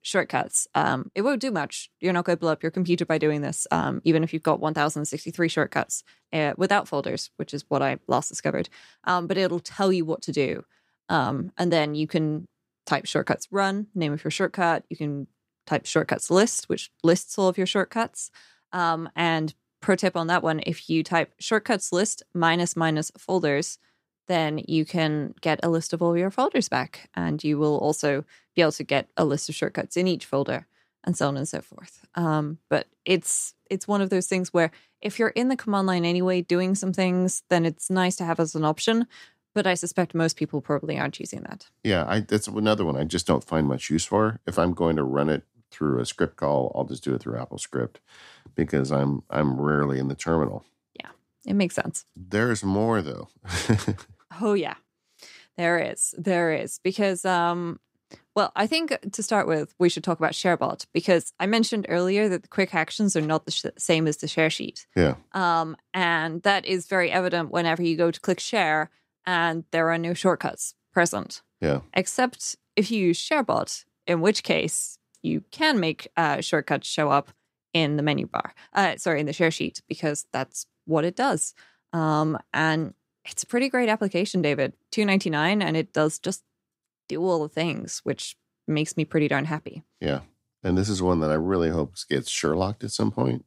shortcuts um, it won't do much you're not going to blow up your computer by doing this um, even if you've got 1063 shortcuts uh, without folders which is what i last discovered um, but it'll tell you what to do um, and then you can type shortcuts run name of your shortcut you can type shortcuts list which lists all of your shortcuts um, and Pro tip on that one, if you type shortcuts list minus minus folders, then you can get a list of all your folders back. And you will also be able to get a list of shortcuts in each folder and so on and so forth. Um, but it's it's one of those things where if you're in the command line anyway doing some things, then it's nice to have as an option. But I suspect most people probably aren't using that. Yeah, I, that's another one I just don't find much use for if I'm going to run it. Through a script call, I'll just do it through Apple Script because I'm I'm rarely in the terminal. Yeah, it makes sense. There's more though. oh yeah, there is. There is because, um, well, I think to start with, we should talk about Sharebot because I mentioned earlier that the quick actions are not the sh- same as the share sheet. Yeah. Um, and that is very evident whenever you go to click share and there are no shortcuts present. Yeah. Except if you use Sharebot, in which case. You can make uh, shortcuts show up in the menu bar. Uh, sorry, in the share sheet because that's what it does. Um, and it's a pretty great application, David. Two ninety nine, and it does just do all the things, which makes me pretty darn happy. Yeah, and this is one that I really hope gets Sherlocked at some point.